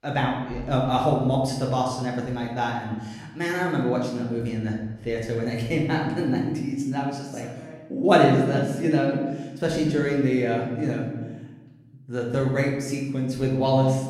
about a, a whole mobster boss and everything like that. And man, I remember watching that movie in the. Theater when it came out in the nineties, and I was just like, so "What is this?" You know, especially during the, uh, you know, the the rape sequence with Wallace,